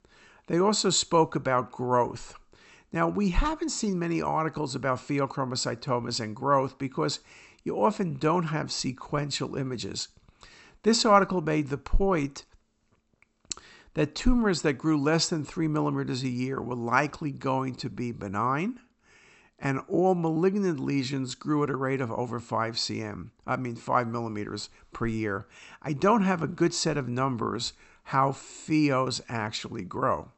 they also spoke about growth now we haven't seen many articles about pheochromocytomas and growth because you often don't have sequential images this article made the point that tumors that grew less than three millimeters a year were likely going to be benign and all malignant lesions grew at a rate of over five cm i mean five millimeters per year i don't have a good set of numbers how pheos actually grow